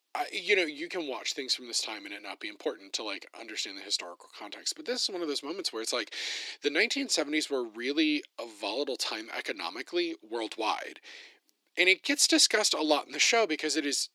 I, you know you can watch things from this time and it not be important to like understand the historical context but this is one of those moments where it's like the 1970s were really a volatile time economically worldwide. And it gets discussed a lot in the show because it is